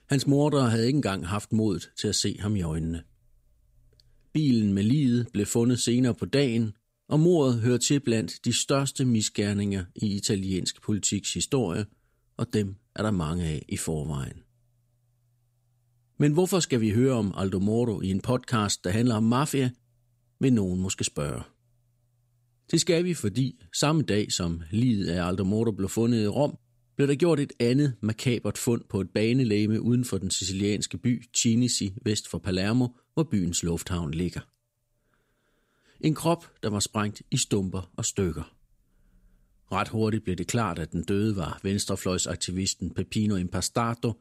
Hans morder havde ikke engang haft mod til at se ham i øjnene bilen med livet blev fundet senere på dagen, og mordet hører til blandt de største misgerninger i italiensk politiks historie, og dem er der mange af i forvejen. Men hvorfor skal vi høre om Aldo Moro i en podcast, der handler om mafia, vil nogen måske spørge. Det skal vi, fordi samme dag som livet af Aldo Moro blev fundet i Rom, blev der gjort et andet makabert fund på et banelæme uden for den sicilianske by Chinesi, vest for Palermo, hvor byens lufthavn ligger. En krop, der var sprængt i stumper og stykker. Ret hurtigt blev det klart, at den døde var venstrefløjsaktivisten Pepino Impastato,